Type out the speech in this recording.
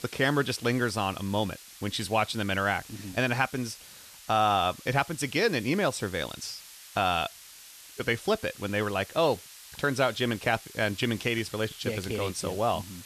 The camera just lingers on a moment. When she's watching them interact, mm-hmm. and then it happens, uh, it happens again in email surveillance. Uh, they flip it when they were like, "Oh, turns out Jim and Kathy and Jim and Katie's relationship yeah, isn't Katie. going so yep. well."